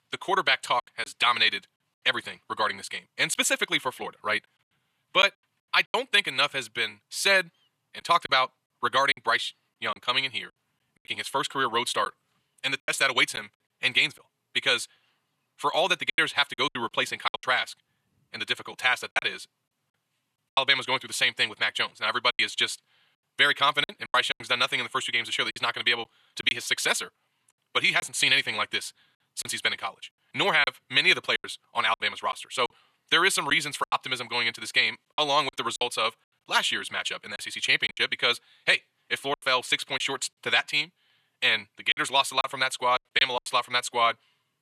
the quarterback talk has dominated everything regarding this game, and specifically for Florida, right? But I don't think enough has been said and talked about. Regarding Bryce Young coming in here, making his first career road start, and the test that awaits him in Gainesville. Because for all that the Gators have to go through replacing Kyle Trask and the difficult task that that is, Alabama's going through the same thing with Mac Jones. Now, everybody is just very confident, and Bryce Young's done nothing in the first two games to show that he's not going to be able to be his successor. But he hasn't seen anything like this since he's been in college, nor have many of the players on Alabama's roster. So there is some reasons for optimism going into this game, along with the results of last year's matchup in the SEC championship. Because, hey, if Florida fell six points short to that team and the Gators lost a lot from that squad, Bama lost a lot from that squad,